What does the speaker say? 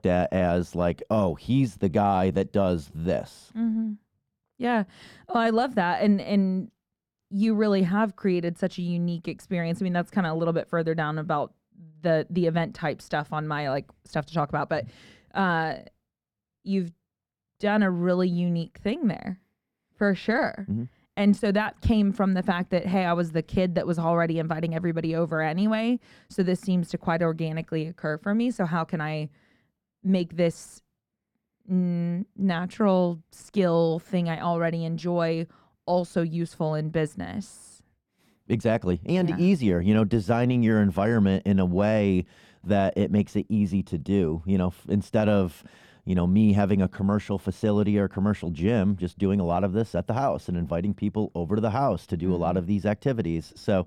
at as like, oh, he's the guy that does this. Mm-hmm. Yeah. Oh, I love that. And, and you really have created such a unique experience I mean that's kind of a little bit further down about the the event type stuff on my like stuff to talk about but uh, you've done a really unique thing there for sure mm-hmm. and so that came from the fact that hey I was the kid that was already inviting everybody over anyway so this seems to quite organically occur for me so how can I make this mm, natural skill thing I already enjoy? Also, useful in business. Exactly. And yeah. easier, you know, designing your environment in a way that it makes it easy to do, you know, f- instead of, you know, me having a commercial facility or commercial gym, just doing a lot of this at the house and inviting people over to the house to do mm-hmm. a lot of these activities. So